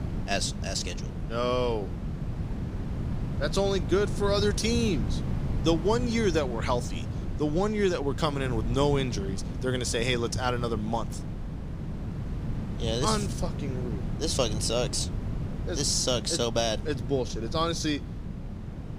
as as scheduled no that 's only good for other teams. The one year that we 're healthy, the one year that we 're coming in with no injuries they 're going to say hey let 's add another month." Yeah, this fucking real. This fucking sucks. It's, this sucks so bad. It's bullshit. It's honestly,